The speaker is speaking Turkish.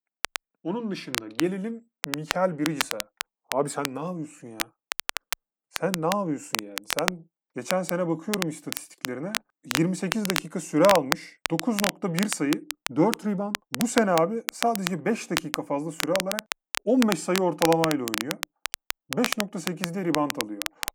Onun dışında gelelim Michael Bridges'e. Abi sen ne yapıyorsun ya? Sen ne yapıyorsun yani? Sen geçen sene bakıyorum istatistiklerine 28 dakika süre almış 9.1 sayı 4 ribant Bu sene abi sadece 5 dakika fazla süre alarak 15 sayı ortalamayla ile oynuyor 5.8'de riban alıyor